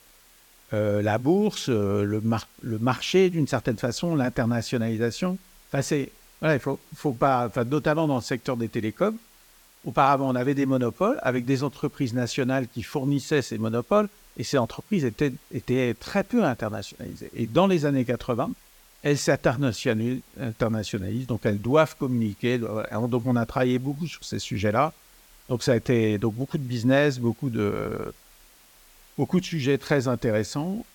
euh, la bourse, euh, le, mar- le marché, d'une certaine façon, l'internationalisation. face enfin, voilà, il faut, faut pas, enfin, notamment dans le secteur des télécoms. Auparavant, on avait des monopoles avec des entreprises nationales qui fournissaient ces monopoles, et ces entreprises étaient, étaient très peu internationalisées. Et dans les années 80. Elles s'internationalisent, donc elles doivent communiquer. Donc on a travaillé beaucoup sur ces sujets-là. Donc ça a été donc beaucoup de business, beaucoup de beaucoup de sujets très intéressants.